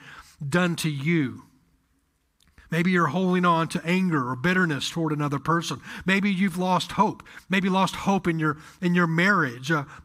done to you. Maybe you're holding on to anger or bitterness toward another person. Maybe you've lost hope. Maybe lost hope in your in your marriage, a,